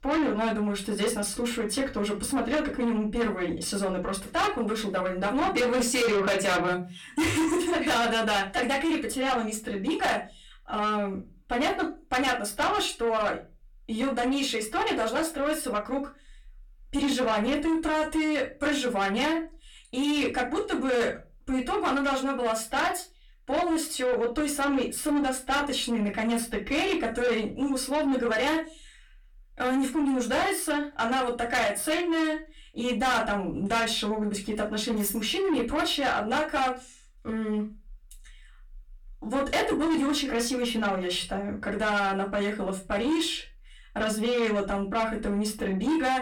но я думаю, что здесь нас слушают те, кто уже посмотрел как минимум первый сезон и просто так он вышел довольно давно. Первую серию хотя бы. <со-> <со-> да, да, да, да. Когда Кэри потеряла Мистера Бига, ä- понятно понятно стало, что ее дальнейшая история должна строиться вокруг переживания этой утраты, проживания, и как будто бы по итогу она должна была стать полностью вот той самой самодостаточной, наконец-то, Кэрри, которая, ну, условно говоря, ни в ком не нуждается, она вот такая цельная, и да, там дальше могут быть какие-то отношения с мужчинами и прочее, однако вот это был ее очень красивый финал, я считаю, когда она поехала в Париж, развеяла там прах этого мистера Бига.